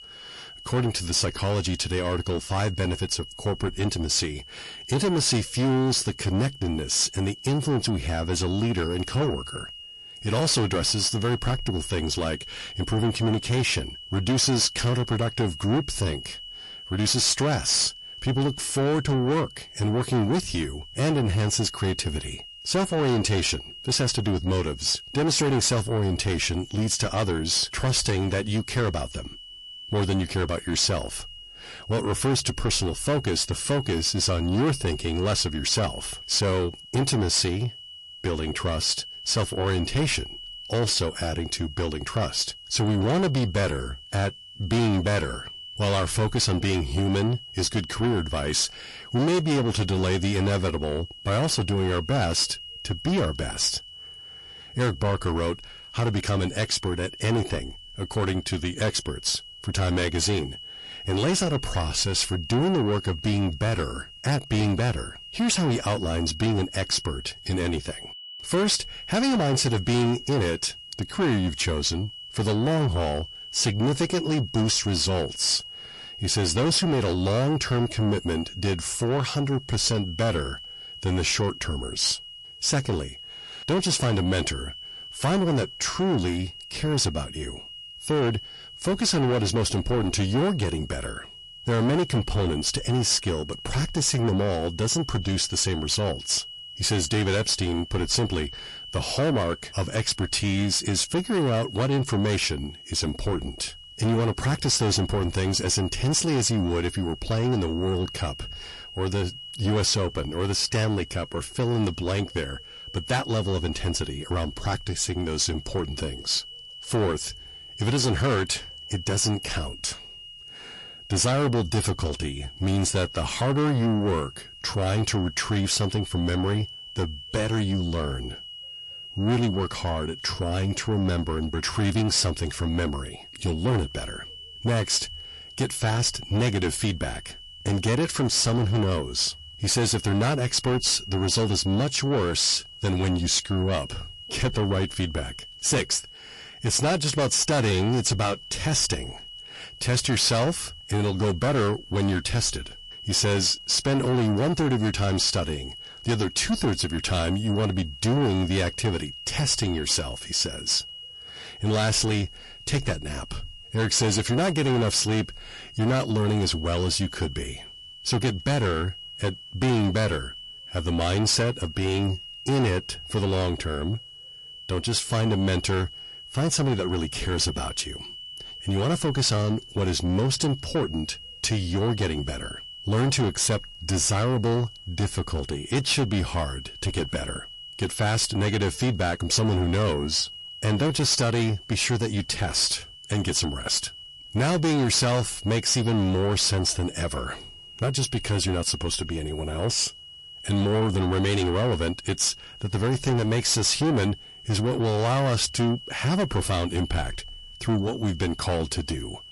According to the Psychology Today article 5 benefits of corporate intimacy, intimacy fuels the connectedness and the influence we have as a leader and coworker. It also addresses the very practical things like improving communication, reduces counterproductive groupthink, reduces stress, people look forward to work and working with you, and enhances creativity. Self-orientation. This has to do with motives. Demonstrating self-orientation leads to others trusting that you care about them more than you care about yourself while it refers to personal focus the focus is on your thinking less of yourself so intimacy building trust self-orientation also adding to building trust so we want to be better at being better while our focus on being human is good career advice we may be able to delay the inevitable by also doing our best to be our best eric barker wrote how to become an expert at anything according to the experts for Time Magazine, and lays out a process for doing the work of being better at being better. Here's how he outlines being an expert in anything First, having a mindset of being in it, the career you've chosen, for the long haul significantly boosts results. He says those who made a long term commitment did 400% better than the short termers. Secondly, don't just find a mentor, find one that truly cares about you. Third, Focus on what is most important to your getting better. There are many components to any skill, but practicing them all doesn't produce the same results. He says, David Epstein put it simply the hallmark of expertise is figuring out what information is important. And you want to practice those important things as intensely as you would if you were playing in the World Cup or the US Open or the Stanley Cup or fill in the blank there. But that level of intensity around practicing those important things. Fourth, if it doesn't hurt, it doesn't count. Desirable difficulty means that the harder you work trying to retrieve something from memory, the better you learn. Really work hard at trying to remember and retrieving something from memory. You'll learn it better. Next, get fast negative feedback and get it from someone who knows. He says if they're not experts, the result is much worse than when you screw up. Get the right feedback. Sixth, it's not just about studying, it's about testing. Test yourself, and it'll go better when you're tested. He says, spend only one third of your time studying. The other two thirds of your time, you want to be doing the activity, testing yourself, he says. And lastly, take that nap. Eric says, if you're not getting enough sleep, you're not learning as well as you could be. So get better at being better. Have the mindset of being in it for the long term. Don't just find a mentor. Find somebody that really cares about you. And you want to focus on what is most important to your getting better. Learn to accept desirable difficulty. It should be hard to get better. Get fast, negative feedback from someone who knows. And don't just study, be sure that you test and get some rest. Now, being yourself makes even more sense than ever. Not just because you're not supposed to be anyone else. And more than remaining relevant, it's that the very thing that makes us human. Is what will allow us to have a profound impact through what we've been called to do.